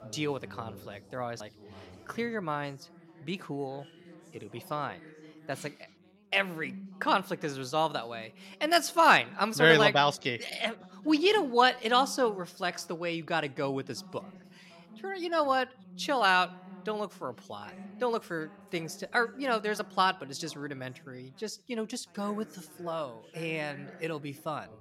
deal with the conflict, they're always like, clear your minds, be cool, it'll be fine. That's like every. Conflict is resolved that way. And that's fine. I'm sorry. Like, well, you know what? It also reflects the way you got to go with this book. You know what? Chill out. Don't look for a plot. Don't look for things to, or, you know, there's a plot, but it's just rudimentary. Just, you know, just go with the flow and it'll be fun.